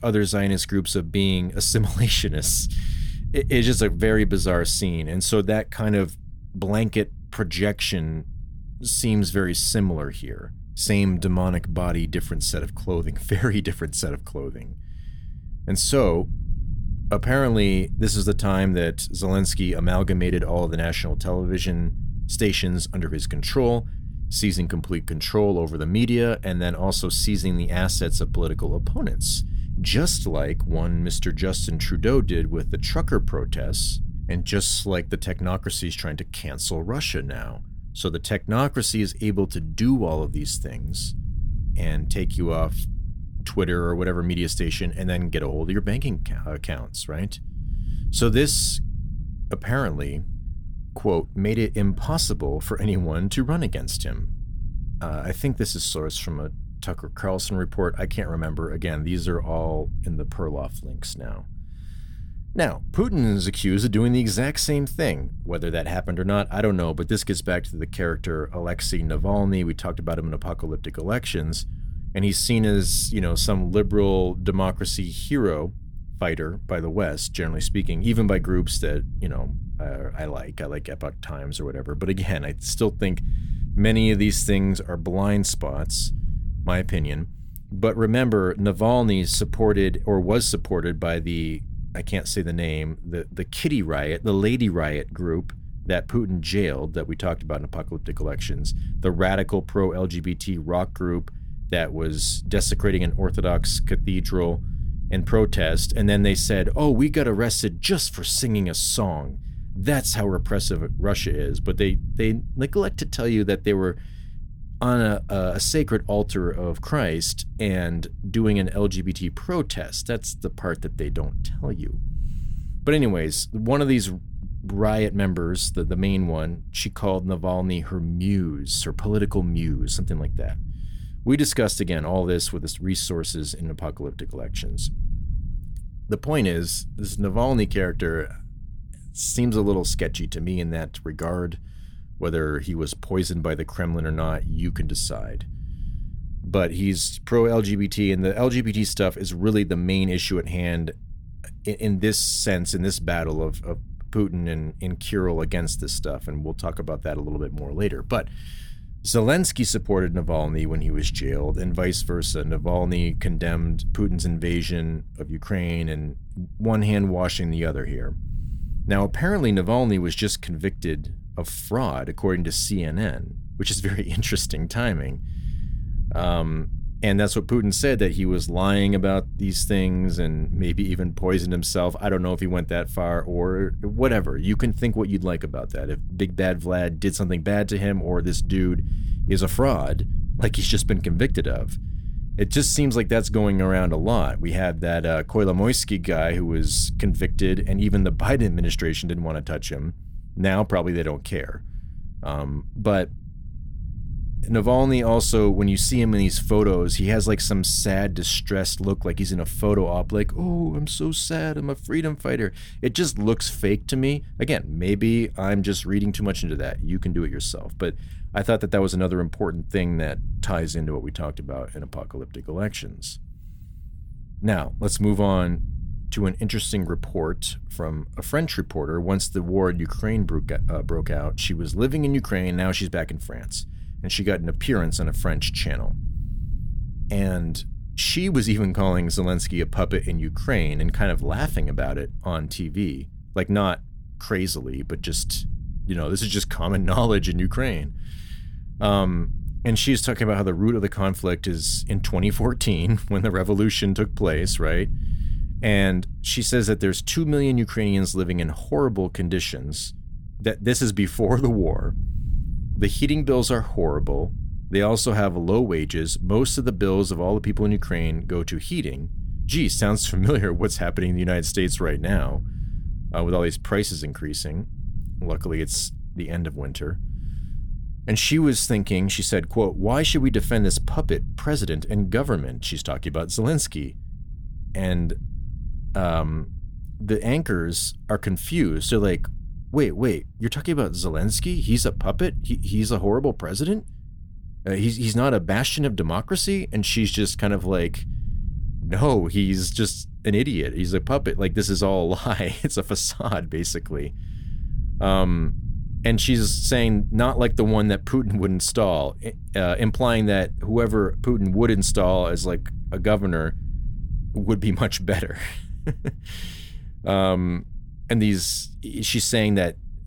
other Zionist groups of being assimilationists. It, it's just a very bizarre scene. And so that kind of blanket projection seems very similar here. Same demonic body, different set of clothing, very different set of clothing. And so apparently this is the time that Zelensky amalgamated all of the national television stations under his control, seizing complete control over the media, and then also seizing the assets of political opponents, just like one Mr. Justin Trudeau did with the Trucker protests, and just like the technocracy is trying to cancel Russia now so the technocracy is able to do all of these things and take you off twitter or whatever media station and then get a hold of your banking ca- accounts right so this apparently quote made it impossible for anyone to run against him uh, i think this is sourced from a tucker carlson report i can't remember again these are all in the perloff links now now Putin is accused of doing the exact same thing. Whether that happened or not, I don't know. But this gets back to the character Alexei Navalny. We talked about him in apocalyptic elections, and he's seen as you know some liberal democracy hero, fighter by the West, generally speaking. Even by groups that you know uh, I like, I like Epoch Times or whatever. But again, I still think many of these things are blind spots, my opinion. But remember, Navalny supported or was supported by the I can't say the name, the, the kitty riot, the lady riot group that Putin jailed that we talked about in apocalyptic elections, the radical pro LGBT rock group that was desecrating an Orthodox cathedral in protest. And then they said, oh, we got arrested just for singing a song. That's how repressive Russia is. But they, they neglect to tell you that they were. On a a sacred altar of Christ and doing an LGBT protest. That's the part that they don't tell you. But, anyways, one of these riot members, the, the main one, she called Navalny her muse, her political muse, something like that. We discussed again all this with this resources in Apocalyptic Elections. The point is, this Navalny character seems a little sketchy to me in that regard whether he was poisoned by the Kremlin or not you can decide but he's pro LGBT and the LGBT stuff is really the main issue at hand in, in this sense in this battle of, of Putin and in Kirill against this stuff and we'll talk about that a little bit more later but Zelensky supported Navalny when he was jailed and vice versa Navalny condemned Putin's invasion of Ukraine and one hand washing the other here now apparently Navalny was just convicted a fraud, according to CNN, which is very interesting timing, um, and that's what Putin said that he was lying about these things and maybe even poisoned himself. I don't know if he went that far or whatever. You can think what you'd like about that. If Big Bad Vlad did something bad to him or this dude is a fraud, like he's just been convicted of, it just seems like that's going around a lot. We had that uh, Kozlomowski guy who was convicted, and even the Biden administration didn't want to touch him. Now, probably they don't care. Um, but Navalny also, when you see him in these photos, he has like some sad, distressed look, like he's in a photo op, like, oh, I'm so sad. I'm a freedom fighter. It just looks fake to me. Again, maybe I'm just reading too much into that. You can do it yourself. But I thought that that was another important thing that ties into what we talked about in apocalyptic elections. Now, let's move on. To an interesting report from a French reporter. Once the war in Ukraine broke, uh, broke out, she was living in Ukraine. Now she's back in France. And she got an appearance on a French channel. And she was even calling Zelensky a puppet in Ukraine and kind of laughing about it on TV, like not crazily, but just, you know, this is just common knowledge in Ukraine. Um, and she's talking about how the root of the conflict is in 2014 when the revolution took place, right? and she says that there's 2 million Ukrainians living in horrible conditions that this is before the war the heating bills are horrible they also have low wages most of the bills of all the people in Ukraine go to heating gee sounds familiar what's happening in the United States right now uh, with all these prices increasing luckily it's the end of winter and she was thinking she said quote why should we defend this puppet president and government she's talking about zelensky and um the anchors are confused. They're like, "Wait, wait, you're talking about Zelensky? He's a puppet? He he's a horrible president?" Uh, he's he's not a bastion of democracy. And she's just kind of like, "No, he's just an idiot. He's a puppet. Like this is all a lie. It's a facade basically." Um and she's saying not like the one that Putin would install, uh, implying that whoever Putin would install as like a governor would be much better. um and these she's saying that